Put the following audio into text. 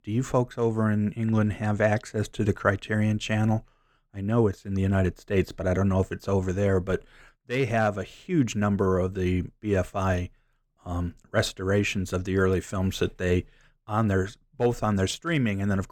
do you folks over in england have access to the criterion channel i know it's in the united states but i don't know if it's over there but they have a huge number of the bfi um, restorations of the early films that they on their both on their streaming and then of